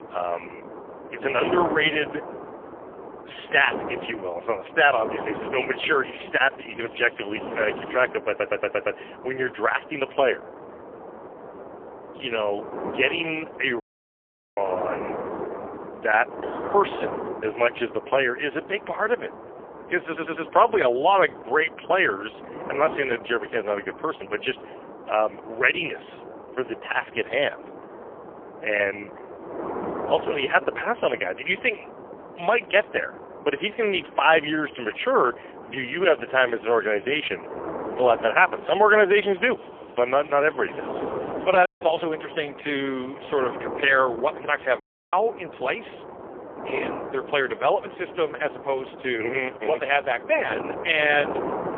um, it's an underrated stat, if you will. it's not a stat, obviously. there's no maturity stat that you can objectively uh, keep track of, but when you're drafting the player, you know, getting a on that person as much as the player is a big part of it, because there's probably a lot of great players. and i'm not saying that Jeremy mckinney's not a good person, but just um, readiness for the task at hand. And ultimately you have to pass on a guy that you think might get there. But if he's going to need 5 years to mature, do you have the time as an organization to let that happen? Some organizations do, but not not everybody does. But I think it's also interesting to sort of compare what the Canucks have now in place in their player development system as opposed to mm-hmm, what mm-hmm. they had back then and